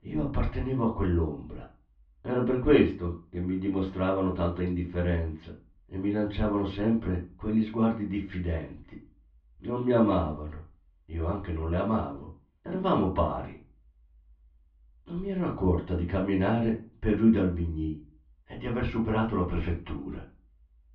io appartenevo a quell'ombra. Era per questo che mi dimostravano tanta indifferenza e mi lanciavano sempre quegli sguardi diffidenti. Non mi amavano, io anche non le amavo, eravamo pari. Non mi ero accorta di camminare per Rue d'Albigny e di aver superato la prefettura.